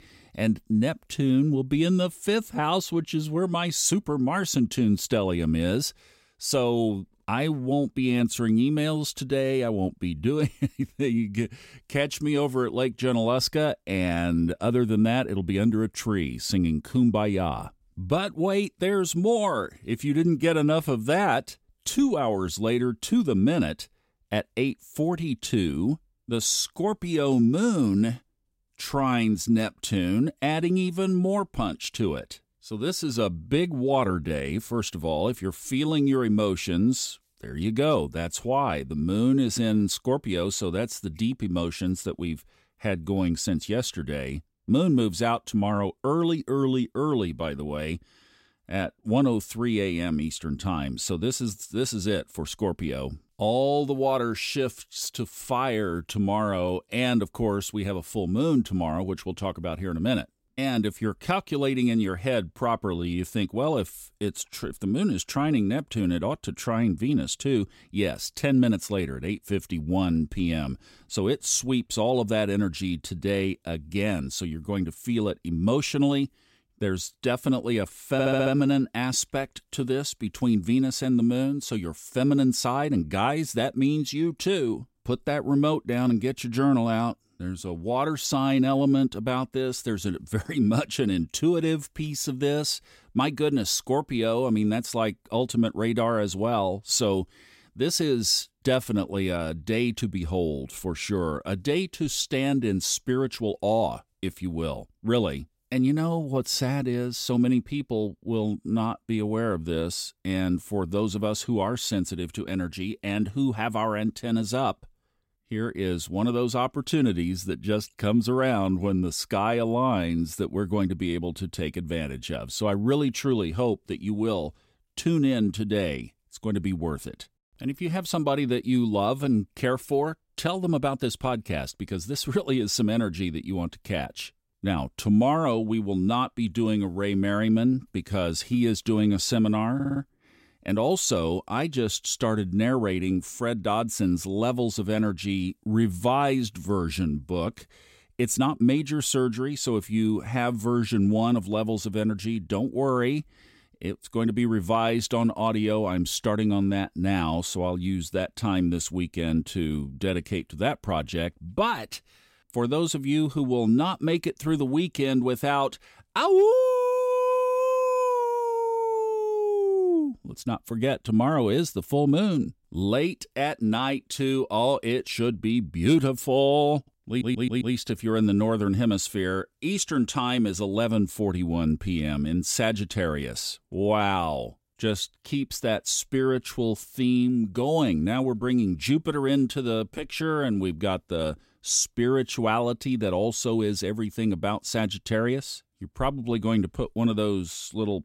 And Neptune will be in the fifth house, which is where my Super and tune stellium is. So I won't be answering emails today. I won't be doing anything. Catch me over at Lake Genaluska. And other than that, it'll be under a tree singing Kumbaya. But wait, there's more. If you didn't get enough of that, 2 hours later to the minute at 8:42, the Scorpio moon trines Neptune, adding even more punch to it. So this is a big water day. First of all, if you're feeling your emotions, there you go. That's why the moon is in Scorpio, so that's the deep emotions that we've had going since yesterday. Moon moves out tomorrow early early early by the way at 1:03 a.m. Eastern Time. So this is this is it for Scorpio. All the water shifts to fire tomorrow and of course we have a full moon tomorrow which we'll talk about here in a minute and if you're calculating in your head properly you think well if it's tr- if the moon is trining neptune it ought to trine venus too yes 10 minutes later at 8:51 p.m. so it sweeps all of that energy today again so you're going to feel it emotionally there's definitely a feminine aspect to this between venus and the moon so your feminine side and guys that means you too put that remote down and get your journal out there's a water sign element about this. There's a very much an intuitive piece of this. My goodness, Scorpio. I mean, that's like ultimate radar as well. So, this is definitely a day to behold for sure, a day to stand in spiritual awe, if you will, really. And you know what's sad is so many people will not be aware of this, and for those of us who are sensitive to energy and who have our antennas up, here is one of those opportunities that just comes around when the sky aligns that we're going to be able to take advantage of. So I really, truly hope that you will tune in today. It's going to be worth it. And if you have somebody that you love and care for, tell them about this podcast because this really is some energy that you want to catch. Now, tomorrow we will not be doing a Ray Merriman because he is doing a seminar. And also, I just started narrating Fred Dodson's Levels of Energy revised version book. It's not major surgery, so if you have version one of Levels of Energy, don't worry. It's going to be revised on audio. I'm starting on that now, so I'll use that time this weekend to dedicate to that project. But for those of you who will not make it through the weekend without, ow! Let's not forget. Tomorrow is the full moon. Late at night, too. Oh, it should be beautiful. At least if you're in the northern hemisphere. Eastern time is 11:41 p.m. in Sagittarius. Wow! Just keeps that spiritual theme going. Now we're bringing Jupiter into the picture, and we've got the spirituality that also is everything about Sagittarius. You're probably going to put one of those little